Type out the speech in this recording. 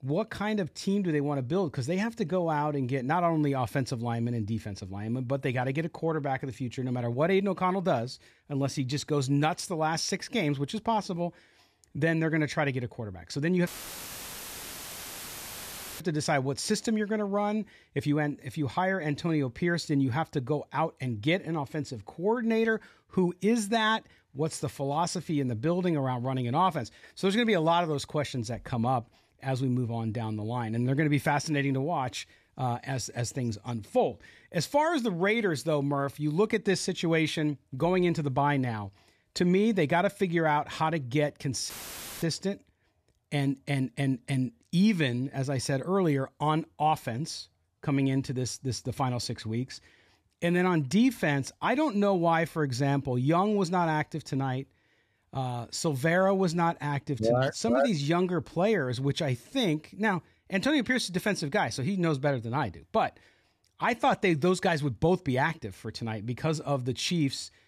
what kind of team do they want to build? Because they have to go out and get not only offensive linemen and defensive linemen, but they got to get a quarterback of the future. No matter what Aiden O'Connell does, unless he just goes nuts the last six games, which is possible, then they're going to try to get a quarterback. So then you have to decide what system you're going to run. If you, if you hire Antonio Pierce, then you have to go out and get an offensive coordinator. Who is that? What's the philosophy in the building around running an offense? So there's going to be a lot of those questions that come up. As we move on down the line, and they're going to be fascinating to watch uh, as as things unfold. As far as the Raiders, though, Murph, you look at this situation going into the bye now. To me, they got to figure out how to get consistent and and and and even, as I said earlier, on offense coming into this this the final six weeks, and then on defense. I don't know why, for example, Young was not active tonight. Uh Silvera was not active tonight. What? Some what? of these younger players, which I think now, Antonio Pierce is a defensive guy, so he knows better than I do. But I thought they those guys would both be active for tonight because of the Chiefs